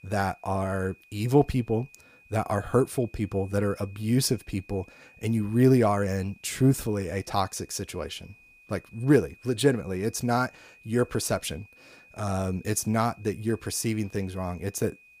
that are evil people that are hurtful people that are abusive people and you really are in truthfully a toxic situation like really legitimately it's not your perception um, it's not that you're perceiving things wrong it's that